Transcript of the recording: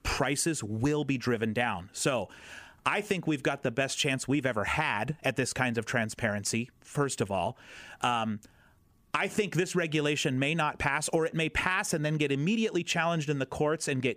prices will be driven down. So I think we've got the best chance we've ever had at this kind of transparency, first of all. Um, I think this regulation may not pass, or it may pass and then get immediately challenged in the courts and get